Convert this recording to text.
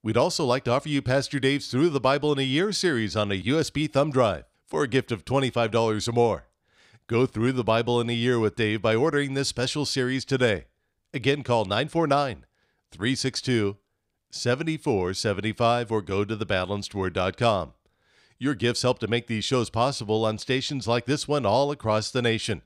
We'd also like to offer you Pastor Dave's Through the Bible in a Year series on a USB thumb drive for a gift of $25 or more. Go Through the Bible in a Year with Dave by ordering this special series today. Again, call 949 362 7475 or go to thebalancedword.com. Your gifts help to make these shows possible on stations like this one all across the nation.